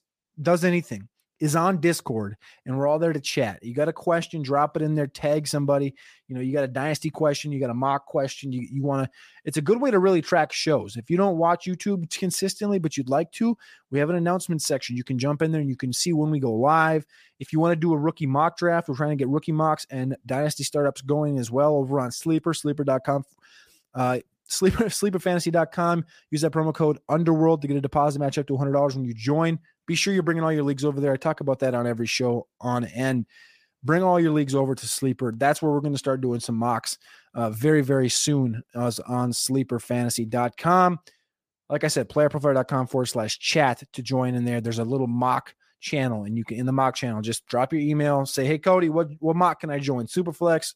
does anything is on Discord, and we're all there to chat. You got a question, drop it in there, tag somebody. You know, you got a dynasty question, you got a mock question. You, you want to, it's a good way to really track shows. If you don't watch YouTube consistently, but you'd like to, we have an announcement section. You can jump in there and you can see when we go live. If you want to do a rookie mock draft, we're trying to get rookie mocks and dynasty startups going as well over on sleeper, sleeper.com. Uh, Sleeper, SleeperFantasy.com. Use that promo code underworld to get a deposit match up to $100 when you join. Be sure you're bringing all your leagues over there. I talk about that on every show on end. Bring all your leagues over to Sleeper. That's where we're going to start doing some mocks uh, very, very soon on SleeperFantasy.com. Like I said, playerprofile.com forward slash chat to join in there. There's a little mock channel, and you can, in the mock channel, just drop your email, say, Hey, Cody, what what mock can I join? Superflex,